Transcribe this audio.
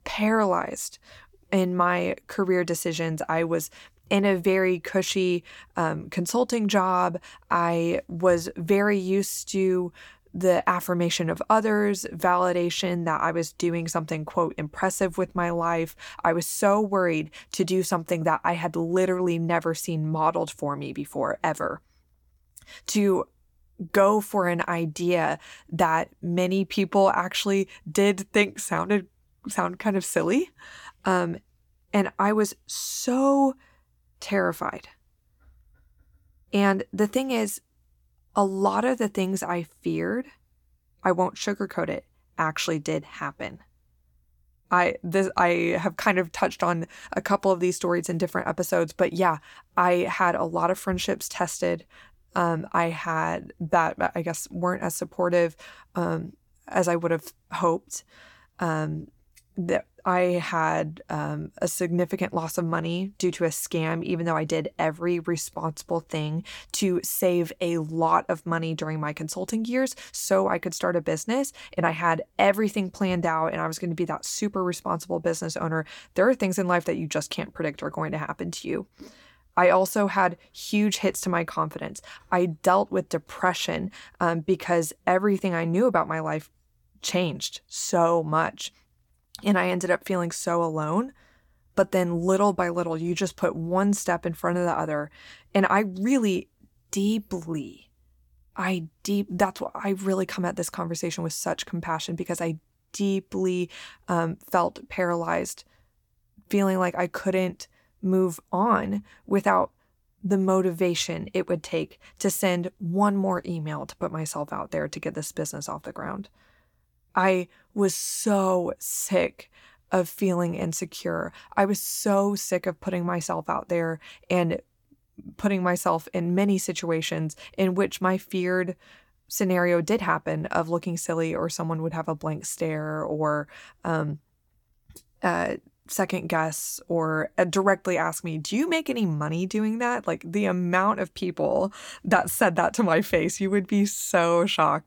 paralyzed in my career decisions i was in a very cushy um, consulting job i was very used to the affirmation of others validation that i was doing something quote impressive with my life i was so worried to do something that i had literally never seen modeled for me before ever to go for an idea that many people actually did think sounded sound kind of silly um, and i was so terrified and the thing is a lot of the things I feared—I won't sugarcoat it—actually did happen. I this I have kind of touched on a couple of these stories in different episodes, but yeah, I had a lot of friendships tested. Um, I had that I guess weren't as supportive um, as I would have hoped. Um, that. I had um, a significant loss of money due to a scam, even though I did every responsible thing to save a lot of money during my consulting years so I could start a business. And I had everything planned out, and I was going to be that super responsible business owner. There are things in life that you just can't predict are going to happen to you. I also had huge hits to my confidence. I dealt with depression um, because everything I knew about my life changed so much and i ended up feeling so alone but then little by little you just put one step in front of the other and i really deeply i deep that's why i really come at this conversation with such compassion because i deeply um, felt paralyzed feeling like i couldn't move on without the motivation it would take to send one more email to put myself out there to get this business off the ground i was so sick of feeling insecure i was so sick of putting myself out there and putting myself in many situations in which my feared scenario did happen of looking silly or someone would have a blank stare or um, uh, Second guess or directly ask me, Do you make any money doing that? Like the amount of people that said that to my face, you would be so